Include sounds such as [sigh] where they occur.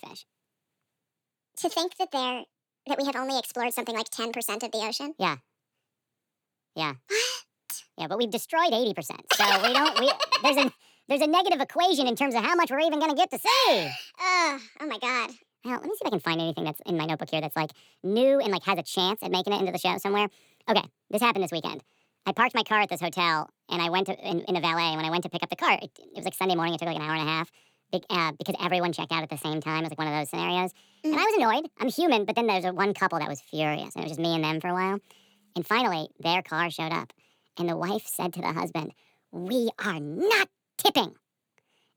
fish. To think that there that we have only explored something like ten percent of the ocean. Yeah. Yeah. What? Yeah, but we've destroyed eighty percent. So [laughs] we don't. We there's a. There's a negative equation in terms of how much we're even gonna get to see. [gasps] Oh oh my God. Well, let me see if I can find anything that's in my notebook here that's like new and like has a chance at making it into the show somewhere. Okay, this happened this weekend. I parked my car at this hotel and I went to in in the valet. And when I went to pick up the car, it, it was like Sunday morning, it took like an hour and a half. Because everyone checked out at the same time. It was like one of those scenarios. Mm-hmm. And I was annoyed. I'm human. But then there's one couple that was furious, and it was just me and them for a while. And finally, their car showed up, and the wife said to the husband, We are not tipping.